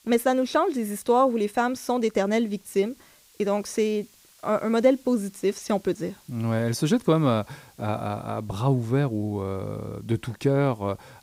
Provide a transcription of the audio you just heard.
Mais ça nous change des histoires où les femmes sont d'éternelles victimes, et donc, c'est. Un modèle positif, si on peut dire. Ouais, elle se jette quand même à, à, à bras ouverts ou euh, de tout cœur,